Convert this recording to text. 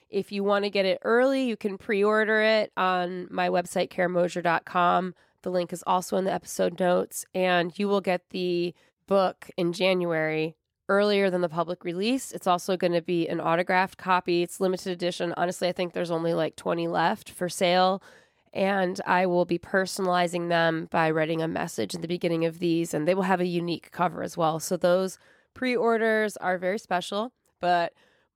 If you want to get it early, you can pre-order it on my website com. The link is also in the episode notes, and you will get the book in January earlier than the public release. It's also going to be an autographed copy, it's limited edition. Honestly, I think there's only like 20 left for sale, and I will be personalizing them by writing a message in the beginning of these, and they will have a unique cover as well. So those pre orders are very special, but